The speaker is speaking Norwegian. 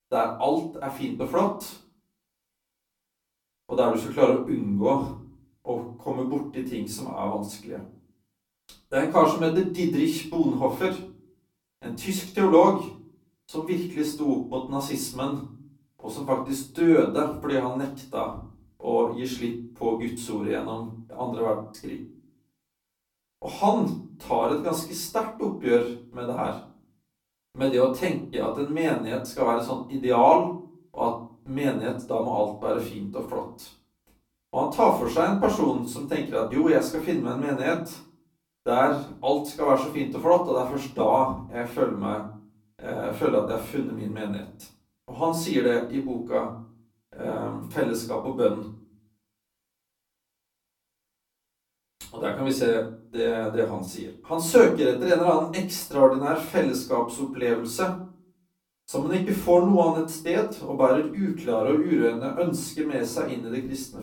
der alt er fint og flott, og der du skal klare å unngå og kommer borti ting som er vanskelige. Det er en kar som heter Diederich Bonhoffer, en tysk teolog som virkelig sto opp mot nazismen, og som faktisk døde fordi han nekta å gi slipp på gudsordet gjennom andre verdenskrig. Og han tar et ganske sterkt oppgjør med det her, med det å tenke at en menighet skal være et sånt ideal, og at menighet, da må alt være fint og flott. Og Han tar for seg en person som tenker at jo, jeg skal finne meg en menighet der alt skal være så fint og forlatt, og det er først da jeg føler, meg, jeg føler at jeg har funnet min menighet. Og Han sier det i boka Fellesskap og bønn. Og Der kan vi se det, det han sier. Han søker etter en eller annen ekstraordinær fellesskapsopplevelse. Som om en ikke får noe annet sted, og bærer uklare og urørende ønsker med seg inn i det kristne